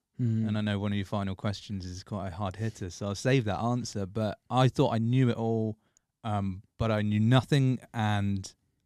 And I know one of your final questions is quite a hard hitter, so I'll save that answer. But I thought I knew it all, um, but I knew nothing. And